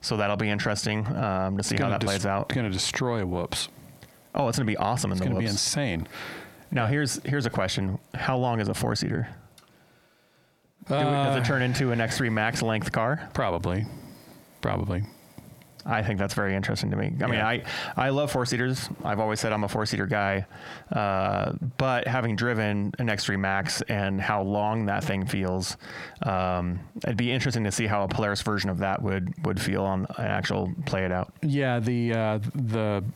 So, that'll be interesting, um, to see how that de- plays out. It's going to destroy whoops. Oh, it's gonna be awesome! in it's the It's gonna whoops. be insane. Now yeah. here's here's a question: How long is a four seater? Do uh, it, does it turn into an X3 Max length car? Probably, probably. I think that's very interesting to me. I yeah. mean i I love four seaters. I've always said I'm a four seater guy. Uh, but having driven an X3 Max and how long that thing feels, um, it'd be interesting to see how a Polaris version of that would would feel on an actual play it out. Yeah the uh, the